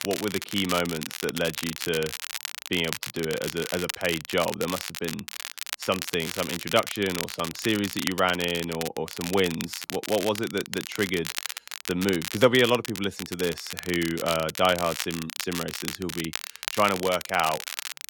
what were the key moments that led you to being able to do it as a, as a paid job? there must have been something, some introduction or some series that you ran in or, or some wins. what what was it that, that triggered the move? because there'll be a lot of people listening to this who uh, diehard sim, sim racers who'll be trying to work out